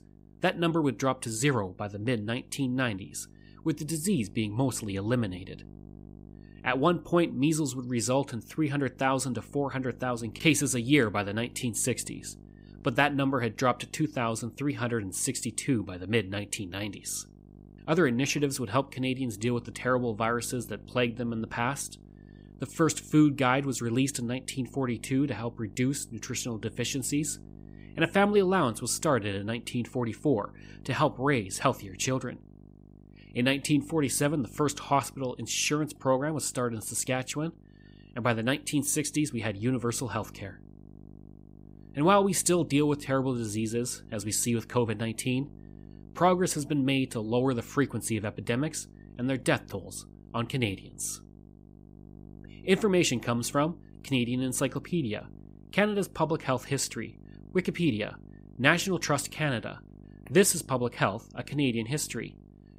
that number would drop to zero by the mid 1990s. With the disease being mostly eliminated. At one point, measles would result in 300,000 to 400,000 cases a year by the 1960s, but that number had dropped to 2,362 by the mid 1990s. Other initiatives would help Canadians deal with the terrible viruses that plagued them in the past. The first food guide was released in 1942 to help reduce nutritional deficiencies, and a family allowance was started in 1944 to help raise healthier children. In 1947, the first hospital insurance program was started in Saskatchewan, and by the 1960s, we had universal health care. And while we still deal with terrible diseases, as we see with COVID 19, progress has been made to lower the frequency of epidemics and their death tolls on Canadians. Information comes from Canadian Encyclopedia, Canada's Public Health History, Wikipedia, National Trust Canada, This is Public Health A Canadian History